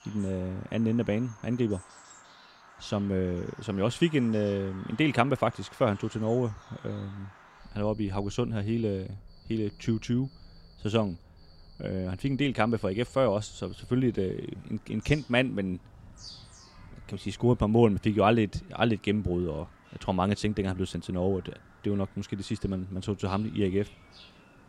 i den øh, anden ende af banen, angriber som øh, som jeg også fik en øh, en del kampe faktisk, før han tog til Norge. Øh, han var oppe i Haugesund her hele, hele 2020-sæsonen. Øh, han fik en del kampe fra IKF før også, så selvfølgelig et, en, en kendt mand, men kan scorede et par mål, men fik jo aldrig et, aldrig et gennembrud, og jeg tror mange ting, dengang han blev sendt til Norge, det, det var nok måske det sidste, man så man til ham i IKF. Øh,